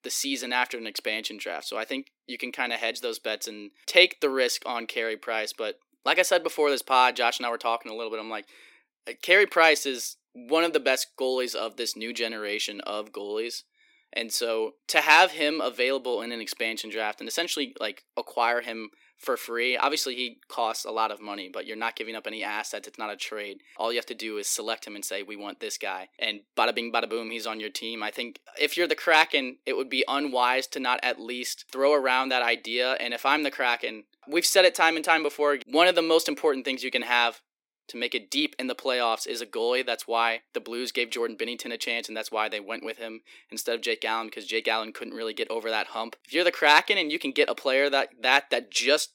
the season after an expansion draft. So I think you can kind of hedge those bets and take the risk on Carey Price. But like I said before, this pod, Josh and I were talking a little bit. I'm like, Carey Price is one of the best goalies of this new generation of goalies. And so to have him available in an expansion draft and essentially like acquire him for free. Obviously he costs a lot of money, but you're not giving up any assets. It's not a trade. All you have to do is select him and say we want this guy and bada bing bada boom he's on your team. I think if you're the Kraken it would be unwise to not at least throw around that idea and if I'm the Kraken, we've said it time and time before, one of the most important things you can have to make it deep in the playoffs is a goalie. That's why the Blues gave Jordan Bennington a chance, and that's why they went with him instead of Jake Allen because Jake Allen couldn't really get over that hump. If you're the Kraken and you can get a player that, that that just